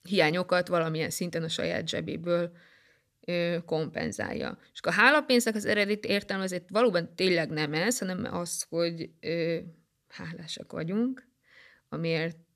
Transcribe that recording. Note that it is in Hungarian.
hiányokat valamilyen szinten a saját zsebéből kompenzálja. És a hálapénzek az eredeti értelme azért valóban tényleg nem ez, hanem az, hogy ö, hálásak vagyunk, amiért